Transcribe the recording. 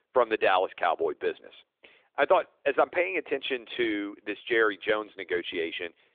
from the Dallas Cowboy business. I thought, as I'm paying attention to this Jerry Jones negotiation,